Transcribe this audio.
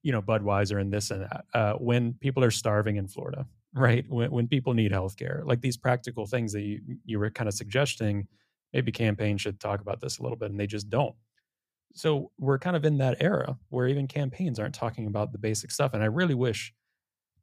you know, Budweiser and this and that uh, when people are starving in Florida right when, when people need healthcare like these practical things that you, you were kind of suggesting maybe campaigns should talk about this a little bit and they just don't so we're kind of in that era where even campaigns aren't talking about the basic stuff and i really wish